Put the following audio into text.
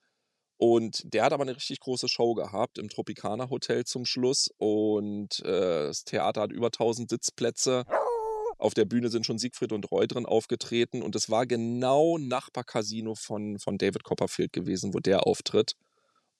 Und der hat aber eine richtig große Show gehabt im Tropicana hotel zum Schluss. Und äh, das Theater hat über 1000 Sitzplätze. Auf der Bühne sind schon Siegfried und Reutrin aufgetreten und es war genau Nachbarcasino von, von David Copperfield gewesen, wo der auftritt.